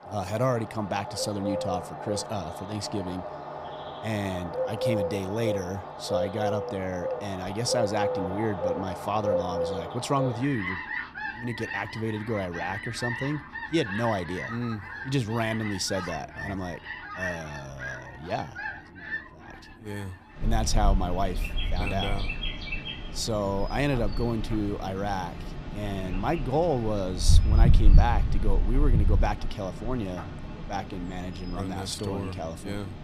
Uh, had already come back to Southern Utah for Chris uh, for Thanksgiving, and I came a day later. So I got up there, and I guess I was acting weird. But my father in law was like, "What's wrong with you? You're, you gonna get activated to go to Iraq or something?" He had no idea. Mm. He just randomly said that, wow. and I'm like, "Uh, yeah." As a matter of fact, yeah. And that's how my wife found, found out. out. So I ended up going to Iraq, and my goal was when I came back to go. We were going to go back to California and go back and manage and run in that store. store in California.